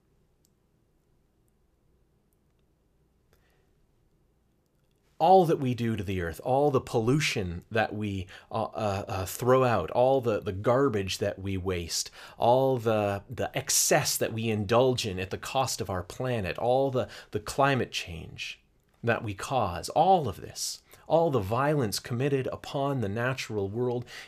All that we do to the earth, all the pollution that we uh, uh, throw out, all the, the garbage that we waste, all the, the excess that we indulge in at the cost of our planet, all the, the climate change that we cause, all of this, all the violence committed upon the natural world